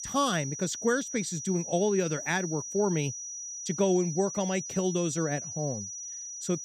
time because Squarespace is doing all the other ad work for me to go and work on my killdozer at home. So